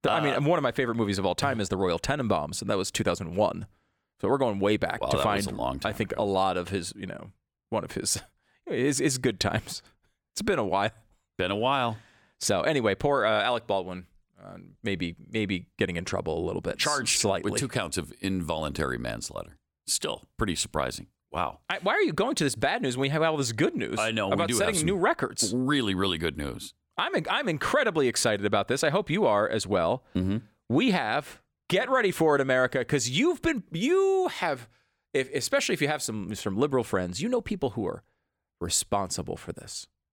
The, uh, I mean, one of my favorite movies of all time is The Royal Tenenbaums, and that was two thousand one. So we're going way back wow, to find. A long time. I think a lot of his, you know, one of his, his his good times. It's been a while. Been a while. So anyway, poor uh, Alec Baldwin, uh, maybe maybe getting in trouble a little bit, charged slightly with two counts of involuntary manslaughter. Still pretty surprising. Wow. Why are you going to this bad news when we have all this good news? I know. About we do setting new records. Really, really good news. I'm, I'm incredibly excited about this. I hope you are as well. Mm-hmm. We have, get ready for it, America, because you've been, you have, if, especially if you have some, some liberal friends, you know people who are responsible for this.